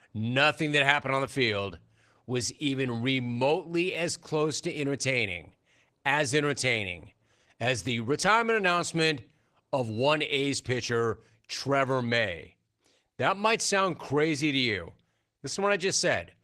nothing that happened on the field was even remotely as close to entertaining as entertaining as the retirement announcement of one a's pitcher Trevor May. That might sound crazy to you. This is what I just said.